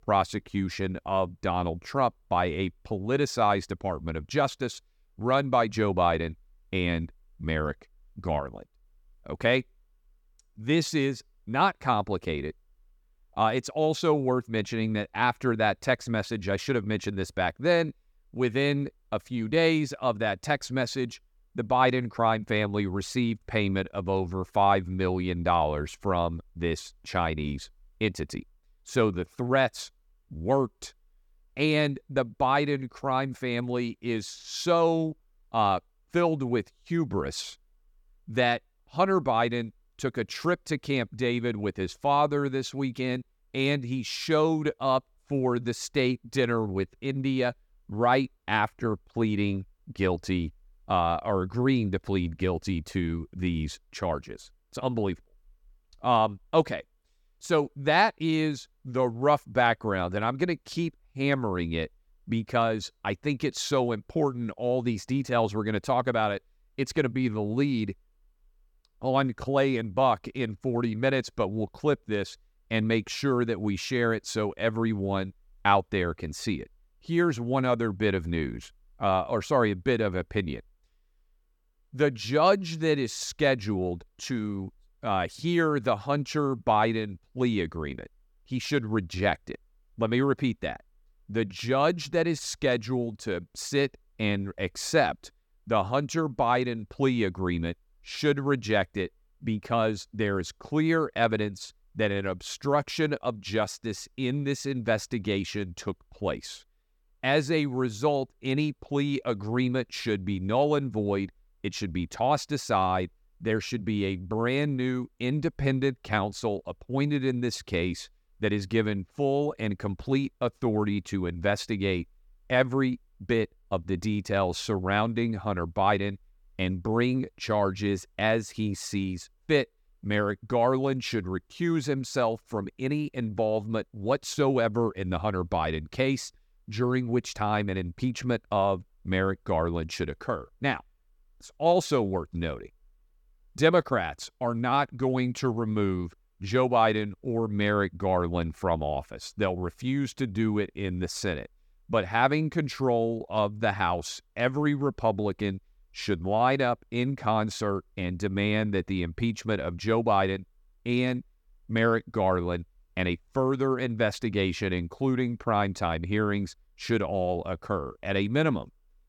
prosecution of Donald Trump by a politicized Department of Justice run by Joe Biden and Merrick Garland. Okay? This is not complicated. Uh, it's also worth mentioning that after that text message, I should have mentioned this back then, within a few days of that text message, the Biden crime family received payment of over $5 million from this Chinese entity. So the threats worked. And the Biden crime family is so uh, filled with hubris that Hunter Biden took a trip to Camp David with his father this weekend, and he showed up for the state dinner with India right after pleading guilty. Uh, are agreeing to plead guilty to these charges. It's unbelievable. Um, okay. So that is the rough background. And I'm going to keep hammering it because I think it's so important. All these details, we're going to talk about it. It's going to be the lead on Clay and Buck in 40 minutes, but we'll clip this and make sure that we share it so everyone out there can see it. Here's one other bit of news uh, or, sorry, a bit of opinion the judge that is scheduled to uh, hear the hunter biden plea agreement, he should reject it. let me repeat that. the judge that is scheduled to sit and accept the hunter biden plea agreement should reject it because there is clear evidence that an obstruction of justice in this investigation took place. as a result, any plea agreement should be null and void. It should be tossed aside. There should be a brand new independent counsel appointed in this case that is given full and complete authority to investigate every bit of the details surrounding Hunter Biden and bring charges as he sees fit. Merrick Garland should recuse himself from any involvement whatsoever in the Hunter Biden case, during which time an impeachment of Merrick Garland should occur. Now it's also worth noting. Democrats are not going to remove Joe Biden or Merrick Garland from office. They'll refuse to do it in the Senate. But having control of the House, every Republican should line up in concert and demand that the impeachment of Joe Biden and Merrick Garland and a further investigation, including primetime hearings, should all occur at a minimum